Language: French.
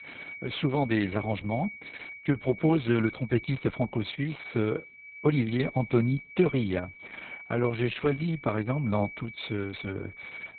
souvent des arrangements, que propose le trompettiste franco-suisse Olivier-Anthony Terria. Alors j'ai choisi par exemple dans tout ce, ce,